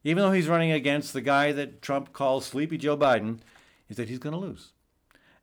even though he's running against the guy that Trump calls Sleepy Joe Biden, is that he's going to lose,